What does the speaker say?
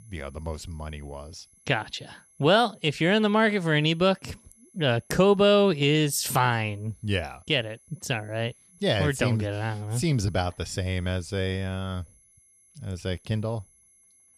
you know the most money was. Gotcha. Well, if you're in the market for an ebook, uh, Kobo is fine. Yeah, get it. It's all right. Yeah, or it don't seems, get it. I don't know. it. Seems about the same as a. Uh, as that Kindle?